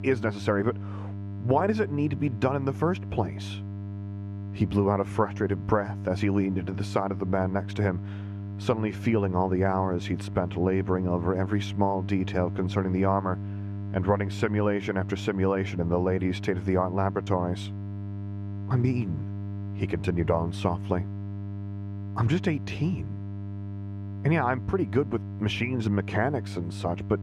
is necessary, but why does it need to be done in the first place? He blew out a frustrated breath as he leaned into the side of the man next to him, suddenly feeling all the hours he'd spent laboring over every small detail concerning the armor. And running simulation after simulation in the ladies' state of the art laboratories. I mean, he continued on softly. I'm just eighteen. And yeah, I'm pretty good with machines and mechanics and such, but